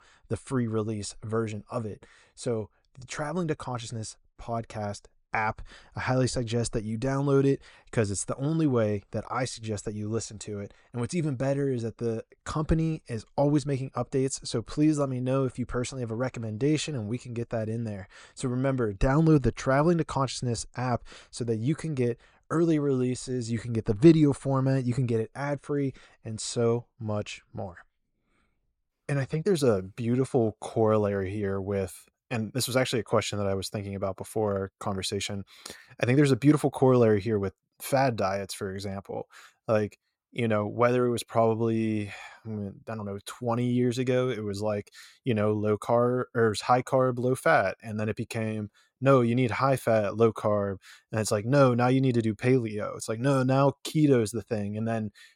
the free release version of it. So, the Traveling to Consciousness podcast app I highly suggest that you download it because it's the only way that I suggest that you listen to it and what's even better is that the company is always making updates so please let me know if you personally have a recommendation and we can get that in there so remember download the traveling to consciousness app so that you can get early releases you can get the video format you can get it ad free and so much more and i think there's a beautiful corollary here with and this was actually a question that I was thinking about before our conversation. I think there's a beautiful corollary here with fad diets, for example. Like, you know, whether it was probably, I don't know, 20 years ago, it was like, you know, low carb or it was high carb, low fat. And then it became, no, you need high fat, low carb. And it's like, no, now you need to do paleo. It's like, no, now keto is the thing. And then,